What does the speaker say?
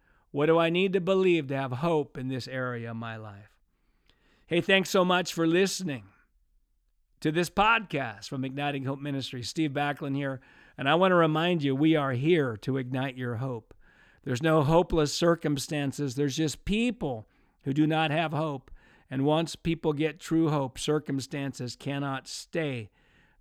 what do I need to believe to have hope in this area of my life? Hey, thanks so much for listening to this podcast from Igniting Hope Ministry, Steve Backlin here, and I want to remind you we are here to ignite your hope. There's no hopeless circumstances, there's just people who do not have hope. And once people get true hope, circumstances cannot stay